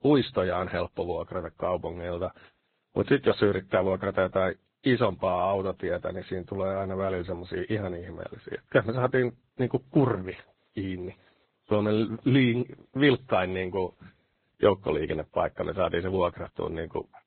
uistoja on helppo vuokrata kaupungilta, mutta sitten jos yrittää vuokrata jotain isompaa autotietä, niin siinä tulee aina välillä semmoisia ihan ihmeellisiä. Jotka. Me saatiin niin kuin kurvi kiinni Suomen li- vilkkain niin joukkoliikennepaikka. Me saatiin se vuokrattua niin